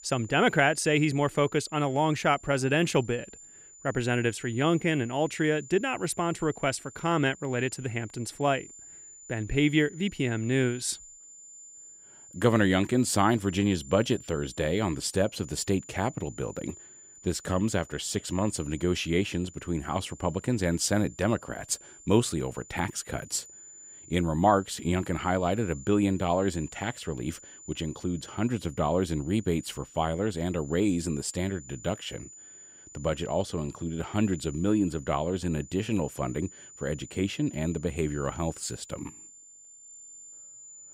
some Democrats say he's more focused on a long shot presidential bid. Representatives for Yunkin and Altria did not respond to requests for comment related to the Hamptons flight. Ben Pavier, VPM News. Governor Yunkin signed Virginia's budget Thursday on the steps of the State Capitol building. This comes after six months of negotiations between House Republicans and Senate Democrats, mostly over tax cuts. In remarks, Youngkin highlighted a billion dollars in tax relief, which includes hundreds of dollars in rebates for filers and a raise in the standard deduction. The budget also included hundreds of millions of dollars in additional funding for education and the behavioral health system.